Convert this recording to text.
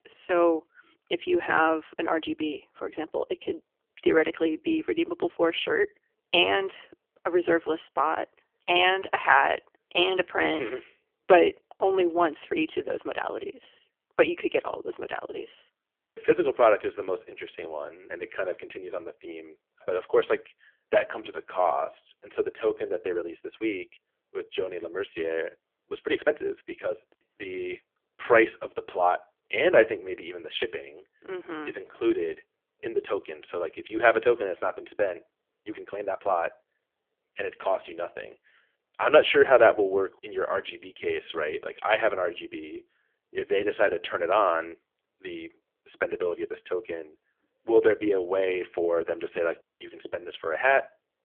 So. If you have an RGB, for example, it could theoretically be redeemable for a shirt and a reserveless spot and a hat and a print, but only once for each of those modalities. But you could get all of those modalities. Physical product is the most interesting one and it kind of continues on the theme. But of course, like that comes to the cost. And so the token that they released this week with Joni La Mercier was pretty expensive because the price of the plot. And I think maybe even the shipping mm-hmm. is included in the token. So, like, if you have a token that's not been spent, you can claim that plot and it costs you nothing. I'm not sure how that will work in your RGB case, right? Like, I have an RGB. If they decide to turn it on, the spendability of this token, will there be a way for them to say, like, you can spend this for a hat